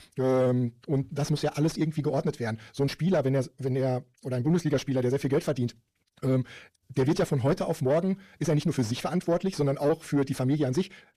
und das muss ja alles irgendwie geordnet werden. So ein Spieler, wenn er, wenn er oder ein Bundesligaspieler, der sehr viel Geld verdient, ähm, der wird ja von heute auf morgen, ist er ja nicht nur für sich verantwortlich, sondern auch für die Familie an sich.